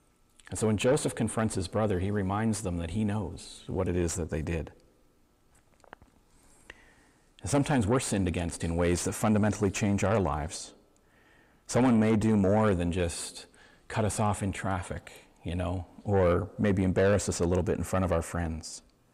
And so when Joseph confronts his brother, he reminds them that he knows what it is that they did. And sometimes we're sinned against in ways that fundamentally change our lives. Someone may do more than just cut us off in traffic, you know, or maybe embarrass us a little bit in front of our friends.